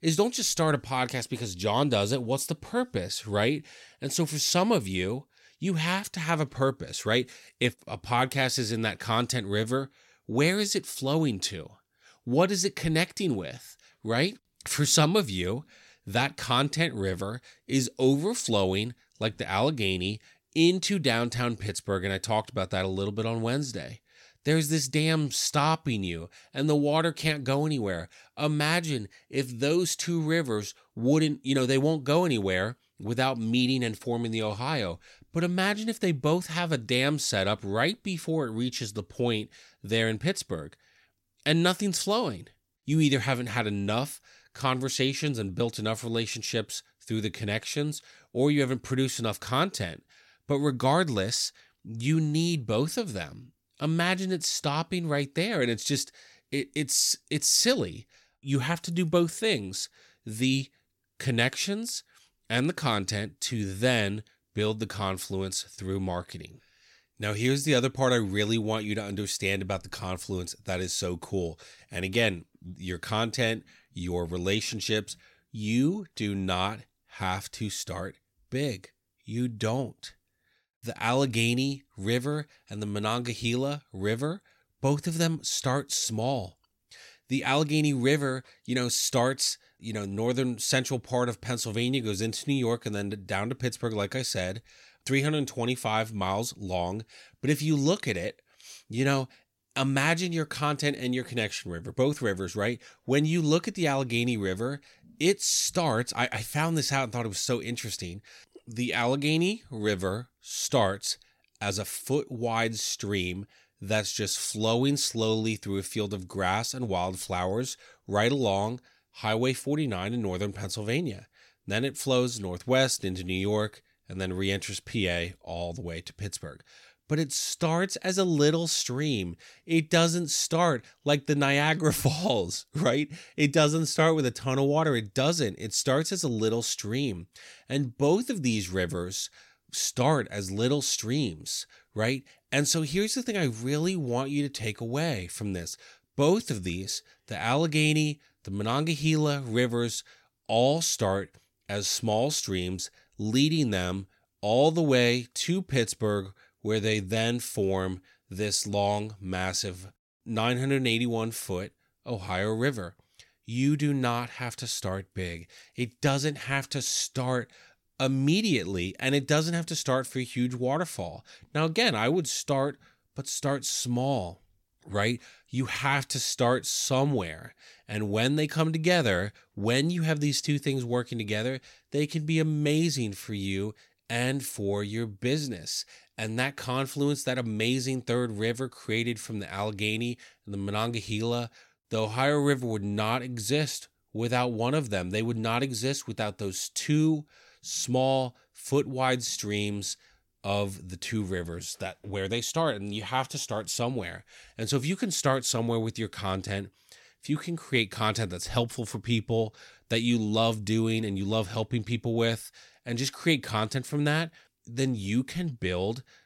is don't just start a podcast because John does it. What's the purpose, right? And so for some of you, you have to have a purpose, right? If a podcast is in that content river, where is it flowing to? What is it connecting with, right? For some of you, that content river is overflowing like the Allegheny into downtown Pittsburgh. And I talked about that a little bit on Wednesday. There's this dam stopping you, and the water can't go anywhere. Imagine if those two rivers wouldn't, you know, they won't go anywhere without meeting and forming the Ohio. But imagine if they both have a dam set up right before it reaches the point there in Pittsburgh. And nothing's flowing. You either haven't had enough conversations and built enough relationships through the connections, or you haven't produced enough content. But regardless, you need both of them. Imagine it stopping right there, and it's just—it's—it's it's silly. You have to do both things: the connections and the content, to then build the confluence through marketing. Now here's the other part I really want you to understand about the confluence that is so cool. And again, your content, your relationships, you do not have to start big. You don't. The Allegheny River and the Monongahela River, both of them start small the allegheny river you know starts you know northern central part of pennsylvania goes into new york and then down to pittsburgh like i said 325 miles long but if you look at it you know imagine your content and your connection river both rivers right when you look at the allegheny river it starts i, I found this out and thought it was so interesting the allegheny river starts as a foot wide stream that's just flowing slowly through a field of grass and wildflowers right along Highway 49 in Northern Pennsylvania. Then it flows northwest into New York and then reenters PA all the way to Pittsburgh. But it starts as a little stream. It doesn't start like the Niagara Falls, right? It doesn't start with a ton of water. It doesn't. It starts as a little stream. And both of these rivers Start as little streams, right? And so here's the thing I really want you to take away from this. Both of these, the Allegheny, the Monongahela rivers, all start as small streams, leading them all the way to Pittsburgh, where they then form this long, massive 981 foot Ohio River. You do not have to start big, it doesn't have to start. Immediately, and it doesn't have to start for a huge waterfall. Now, again, I would start, but start small, right? You have to start somewhere. And when they come together, when you have these two things working together, they can be amazing for you and for your business. And that confluence, that amazing third river created from the Allegheny and the Monongahela, the Ohio River would not exist. Without one of them, they would not exist without those two small foot wide streams of the two rivers that where they start. And you have to start somewhere. And so, if you can start somewhere with your content, if you can create content that's helpful for people that you love doing and you love helping people with, and just create content from that, then you can build.